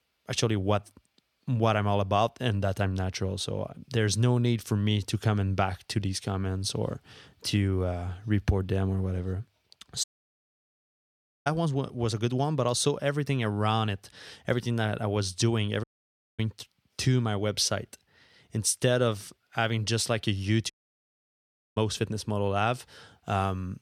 uh, actually what what i'm all about and that i'm natural so uh, there's no need for me to come and back to these comments or to uh, report them or whatever so that one was a good one but also everything around it everything that i was doing everything going th- to my website instead of having just like a youtube most fitness model have um, it's